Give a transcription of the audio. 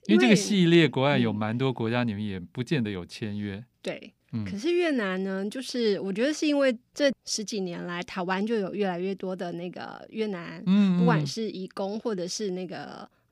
为这个系列国外有蛮多国家，嗯、你们也不见得有签约。对、嗯，可是越南呢，就是我觉得是因为这十几年来，台湾就有越来越多的那个越南，嗯嗯不管是移工或者是那个